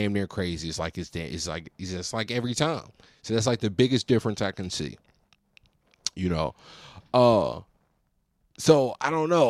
near crazy. It's like it's it's like it's just like every time. So that's like the biggest difference I can see. You know, uh, so I don't know.